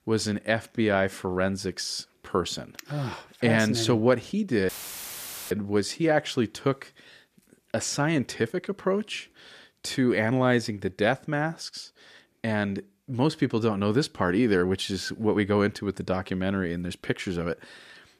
was an fbi forensics person oh, fascinating. and so what he did was he actually took a scientific approach to analyzing the death masks and most people don't know this part either which is what we go into with the documentary and there's pictures of it in